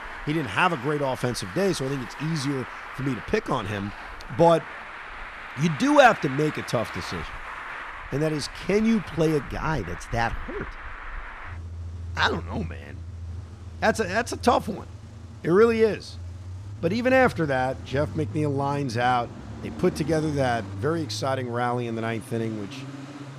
He didn't have a great offensive day, so I think it's easier for me to pick on him. But you do have to make a tough decision. And that is can you play a guy that's that hurt? I don't know, man. That's a, that's a tough one. It really is. But even after that, Jeff McNeil lines out. They put together that very exciting rally in the ninth inning, which